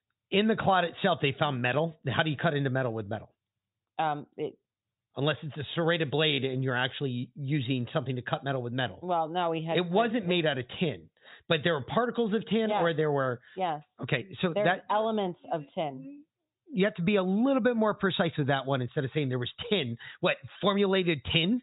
in the clot itself, they found metal. How do you cut into metal with metal? Um, it, unless it's a serrated blade, and you're actually using something to cut metal with metal. Well, no we had it wasn't it, it, made out of tin, but there were particles of tin, yes, or there were yes. Okay, so There's that elements of tin. You have to be a little bit more precise with that one instead of saying there was tin, what formulated tin?